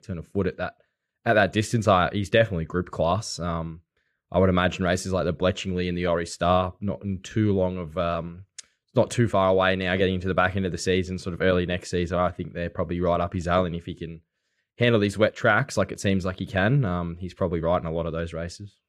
turn of foot at that at that distance. I, he's definitely group class. Um, I would imagine races like the Bletchingly and the Ori Star, not in too long of, um, not too far away now. Getting into the back end of the season, sort of early next season, I think they're probably right up his alley. And if he can handle these wet tracks, like it seems like he can, um, he's probably right in a lot of those races.